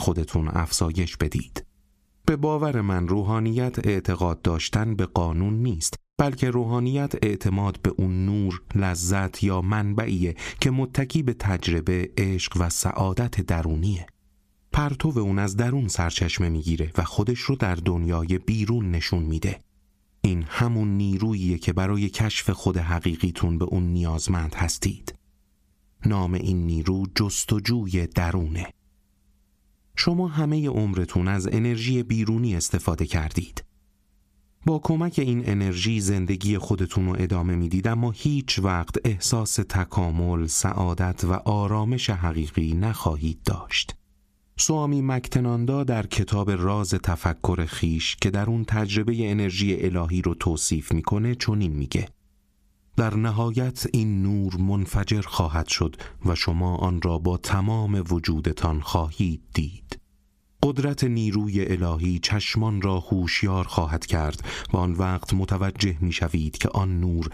خودتون افزایش بدید. به باور من روحانیت اعتقاد داشتن به قانون نیست بلکه روحانیت اعتماد به اون نور، لذت یا منبعیه که متکی به تجربه، عشق و سعادت درونیه. پرتو اون از درون سرچشمه میگیره و خودش رو در دنیای بیرون نشون میده. این همون نیروییه که برای کشف خود حقیقیتون به اون نیازمند هستید. نام این نیرو جستجوی درونه. شما همه عمرتون از انرژی بیرونی استفاده کردید. با کمک این انرژی زندگی خودتون رو ادامه میدید اما هیچ وقت احساس تکامل، سعادت و آرامش حقیقی نخواهید داشت. سوامی مکتناندا در کتاب راز تفکر خیش که در اون تجربه انرژی الهی رو توصیف میکنه چنین میگه در نهایت این نور منفجر خواهد شد و شما آن را با تمام وجودتان خواهید دید قدرت نیروی الهی چشمان را هوشیار خواهد کرد و آن وقت متوجه میشوید که آن نور